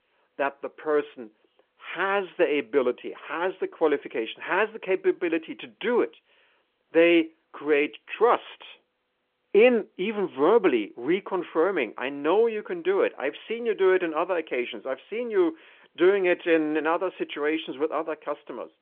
that the person has the ability, has the qualification, has the capability to do it. They create trust in even verbally reconfirming. I know you can do it. I've seen you do it in other occasions. I've seen you doing it in, in other situations with other customers.